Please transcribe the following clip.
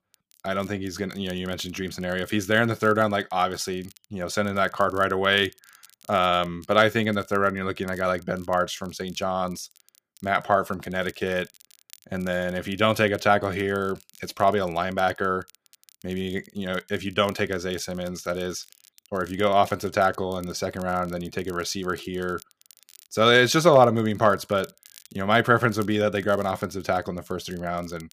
i don't think he's gonna you know you mentioned dream scenario if he's there in the third round like obviously you know sending that card right away um but i think in the third round you're looking i got like ben barts from st john's matt part from connecticut and then if you don't take a tackle here it's probably a linebacker maybe you know if you don't take isaiah simmons that is or if you go offensive tackle in the second round then you take a receiver here so it's just a lot of moving parts but you know my preference would be that they grab an offensive tackle in the first three rounds and